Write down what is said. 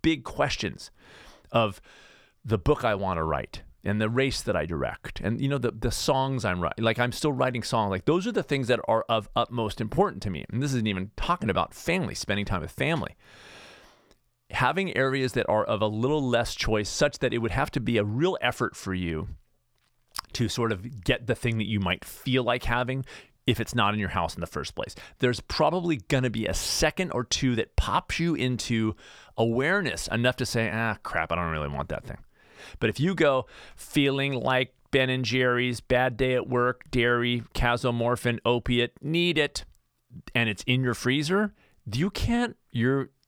big questions of the book i want to write and the race that i direct and you know the, the songs i'm writing like i'm still writing songs like those are the things that are of utmost importance to me and this isn't even talking about family spending time with family having areas that are of a little less choice such that it would have to be a real effort for you to sort of get the thing that you might feel like having if it's not in your house in the first place, there's probably gonna be a second or two that pops you into awareness enough to say, ah, crap, I don't really want that thing. But if you go feeling like Ben and Jerry's, bad day at work, dairy, casomorphin, opiate, need it, and it's in your freezer, you can't, you're,